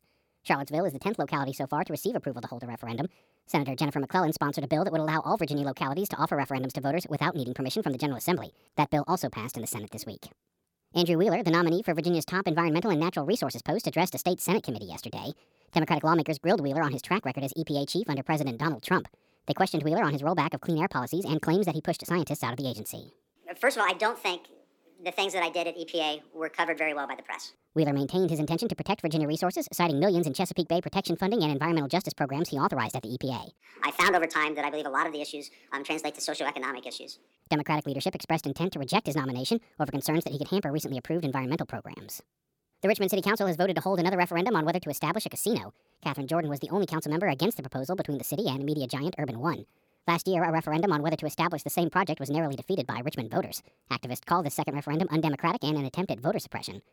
Charlottesville is the 10th locality so far to receive approval to hold a referendum. Senator Jennifer McClellan sponsored a bill that would allow all Virginia localities to offer referendums to voters without needing permission from the General Assembly. That bill also passed in the Senate this week. Andrew Wheeler, the nominee for Virginia's top environmental and natural resources post, addressed a state Senate committee yesterday. Democratic lawmakers grilled Wheeler on his track record as EPA chief under President Donald Trump. They questioned Wheeler on his rollback of clean air policies and claims that he pushed scientists out of the agency. First of all, I don't think the things that I did at EPA were covered very well by the press. Wheeler maintained his intention to protect Virginia resources, citing millions in Chesapeake Bay protection funding and environmental justice programs he authorized at the EPA. I found over time that I believe a lot of the issues. Um, translate to socioeconomic issues. Democratic leadership expressed intent to reject his nomination over concerns that he could hamper recently approved environmental programs. The Richmond City Council has voted to hold another referendum on whether to establish a casino. Catherine Jordan was the only council member against the proposal between the city and media giant Urban One. Last year, a referendum on whether to establish the same project was narrowly defeated by Richmond voters. Activists call this second referendum undemocratic and an attempt at voter suppression.